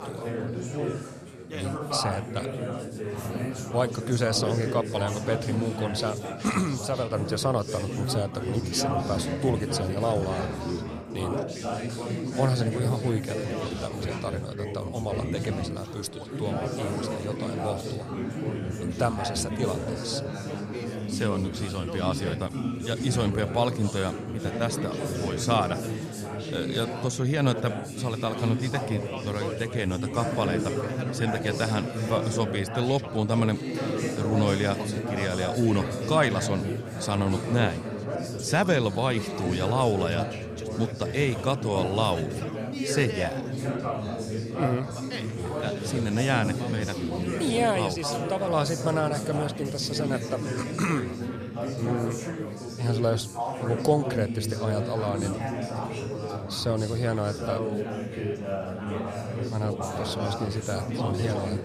Niin se, että vaikka kyseessä onkin kappale, jonka Petri Munkon on säveltänyt ja sanoittanut, mutta se, että kun itse sen on päässyt tulkitseen ja laulaan, niin onhan se niin kuin ihan huikeata kuulla tämmöisiä tarinoita, että on omalla tekemisellään pystynyt tuomaan ihmiselle jotain lohtua niin kuin tämmöisessä tilanteessa. Se on yksi isoimpia asioita ja isoimpia palkintoja, mitä tästä voi saada. Ja tuossa on hienoa, että sä olet alkanut itekin tekemään noita kappaleita. Hmm. Sen takia tähän sopii sitten loppuun tämmöinen runoilija, siis kirjailija Uuno Kailas on sanonut näin. Sävel vaihtuu ja laulajat, mutta ei katoa laulu. Se jää. Hmm. Että sinne ne jää ne meidän. Niin jää. Laulut. Ja siis tavallaan sitten mä näen ehkä myöskin tässä sen, että mm, ihan sillä, jos niinku konkreettisesti ajatellaan, niin se on niin hienoa, että mä näen tuossa myöskin sitä, että se on hienoa,